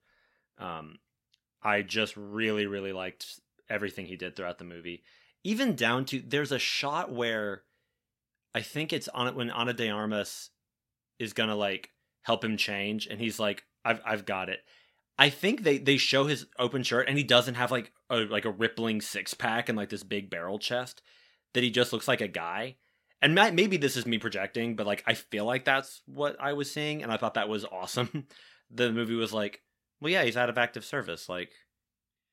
um I just really really liked everything he did throughout the movie. Even down to there's a shot where I think it's on when Ana de Armas is going to like help him change and he's like I've I've got it. I think they, they show his open shirt and he doesn't have like a like a rippling six-pack and like this big barrel chest that he just looks like a guy. And maybe this is me projecting, but like I feel like that's what I was seeing and I thought that was awesome. the movie was like well, yeah, he's out of active service. Like,